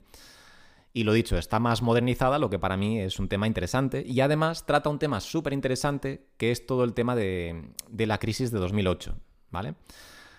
Y lo dicho, está más modernizada, lo que para mí es un tema interesante y además trata un tema súper interesante que es todo el tema de, de la crisis de 2008, ¿vale?